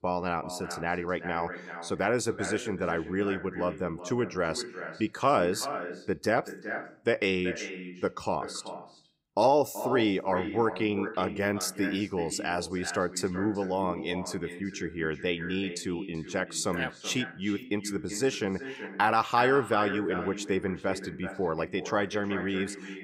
balling out in Cincinnati right now. So that is a position that I really would love them to address because the depth, the age, the cost. All three are working against the Eagles as we start to move along into the future. Here, they need to inject some yep. cheap youth into the position at a higher value in which they've invested before. Like they tried Jeremy Reeves,